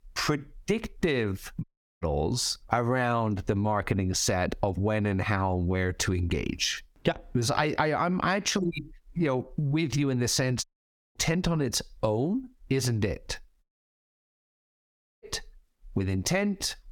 predictive models around the marketing set of when and how and where to engage. Yeah, because I, I I'm actually you know with you in the sense intent on its own isn't it, it with intent,